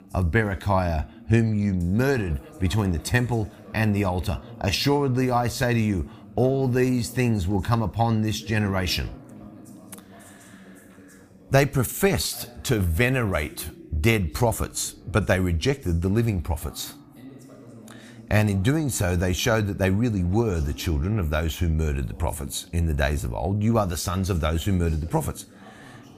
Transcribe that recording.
of Berechiah, whom you murdered between the temple and the altar. Assuredly, I say to you, all these things will come upon this generation. They professed to venerate dead prophets, but they rejected the living prophets. And in doing so, they showed that they really were the children of those who murdered the prophets in the days of old. You are the sons of those who murdered the prophets.